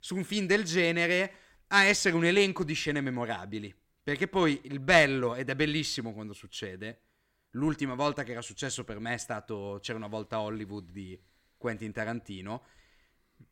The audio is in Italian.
su un film del genere a essere un elenco di scene memorabili, perché poi il bello, ed è bellissimo quando succede, L'ultima volta che era successo per me è stato c'era una volta Hollywood di Quentin Tarantino.